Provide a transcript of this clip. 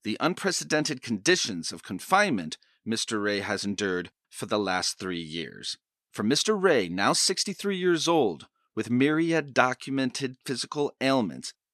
the unprecedented conditions of confinement Mr. Ray has endured for the last 3 years for Mr. Ray now 63 years old with myriad documented physical ailments